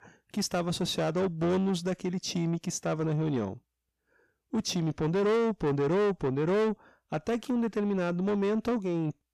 que estava associado ao bônus daquele time que estava na reunião. O time ponderou, ponderou, ponderou, até que em um determinado momento alguém